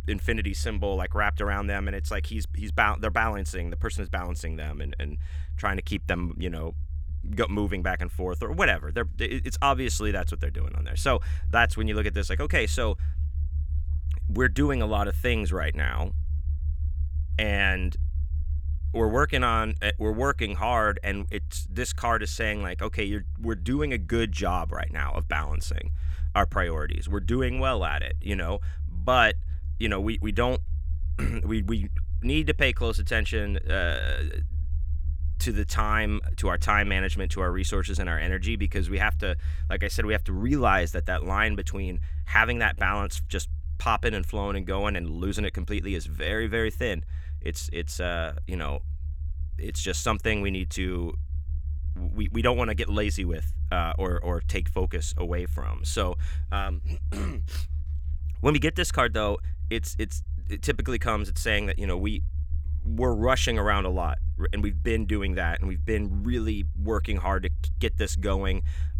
infinity symbol like wrapped around them, and it's like he's he's bound. Ba- they're balancing. The person is balancing them and and trying to keep them, you know moving back and forth or whatever they're, it's obviously that's what they're doing on there so that's when you look at this like okay so we're doing a lot of things right now and we're working on we're working hard and it's this card is saying like okay you're we're doing a good job right now of balancing our priorities we're doing well at it you know but you know we, we don't we, we need to pay close attention uh, to the time, to our time management, to our resources and our energy, because we have to, like I said, we have to realize that that line between having that balance, just popping and flowing and going, and losing it completely, is very, very thin. It's, it's, uh, you know, it's just something we need to, we, we don't want to get lazy with, uh, or or take focus away from. So, um, when we get this card though, it's it's it typically comes it's saying that you know we we're rushing around a lot and we've been doing that and we've been really working hard to get this going